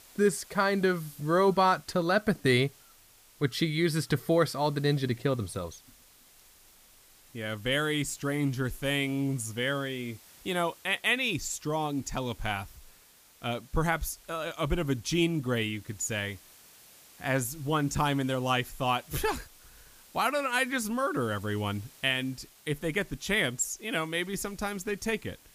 this kind of robot telepathy, which she uses to force all the ninja to kill themselves. Yeah, very Stranger Things. Very, you know, a- any strong telepath, uh, perhaps a-, a bit of a Jean Grey, you could say, as one time in their life thought. why don't i just murder everyone and if they get the chance you know maybe sometimes they take it